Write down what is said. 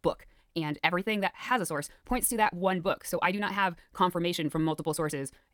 book and everything that has a source points to that one book so i do not have confirmation from multiple sources